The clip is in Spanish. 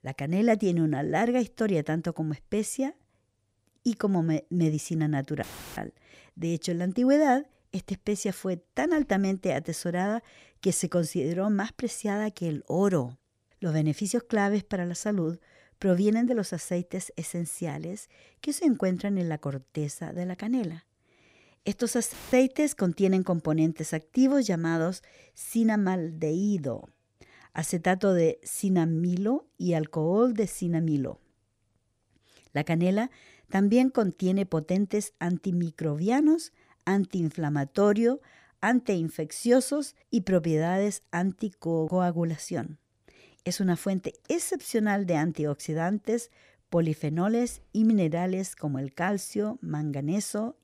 La canela tiene una larga historia tanto como especia y como me- medicina natural. De hecho, en la antigüedad, esta especia fue tan altamente atesorada que se consideró más preciada que el oro. Los beneficios claves para la salud provienen de los aceites esenciales que se encuentran en la corteza de la canela. Estos aceites contienen componentes activos llamados cinamaldehído acetato de cinamilo y alcohol de cinamilo. La canela también contiene potentes antimicrobianos, antiinflamatorio, antiinfecciosos y propiedades anticoagulación. Es una fuente excepcional de antioxidantes, polifenoles y minerales como el calcio, manganeso,